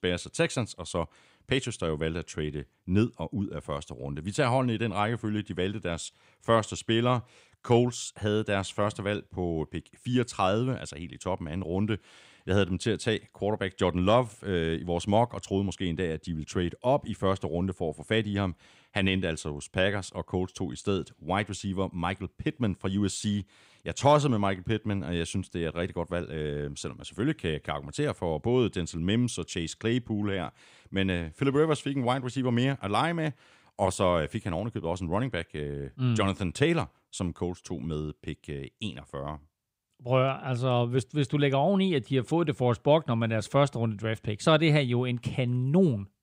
Bears og Texans, og så Patriots, der jo valgte at trade ned og ud af første runde. Vi tager holdene i den rækkefølge. De valgte deres første spiller. Coles havde deres første valg på pick 34, altså helt i toppen af anden runde. Jeg havde dem til at tage quarterback Jordan Love øh, i vores mock og troede måske en dag, at de ville trade op i første runde for at få fat i ham. Han endte altså hos Packers og Colts tog i stedet wide receiver Michael Pittman fra USC. Jeg tossede med Michael Pittman, og jeg synes det er et rigtig godt valg, øh, selvom man selvfølgelig kan, kan argumentere for både Denzel Mims og Chase Claypool her. Men øh, Philip Rivers fik en wide receiver mere at lege med, og så øh, fik han ordentligt også en running back øh, mm. Jonathan Taylor, som Colts tog med pick øh, 41. Bro, altså hvis, hvis, du lægger i, at de har fået det for os når man er deres første runde draft pick, så er det her jo en kanon